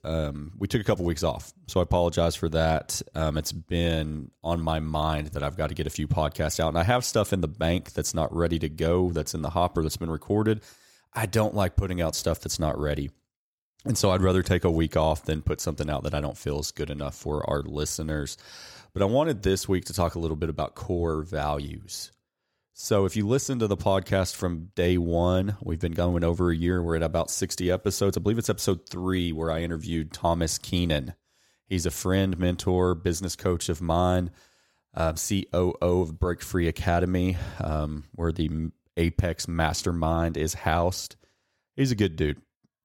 Um, we took a couple of weeks off. So I apologize for that. Um, it's been on my mind that I've got to get a few podcasts out. And I have stuff in the bank that's not ready to go, that's in the hopper that's been recorded. I don't like putting out stuff that's not ready. And so I'd rather take a week off than put something out that I don't feel is good enough for our listeners. But I wanted this week to talk a little bit about core values. So, if you listen to the podcast from day one, we've been going over a year. We're at about 60 episodes. I believe it's episode three where I interviewed Thomas Keenan. He's a friend, mentor, business coach of mine, uh, COO of Break Free Academy, um, where the Apex Mastermind is housed. He's a good dude.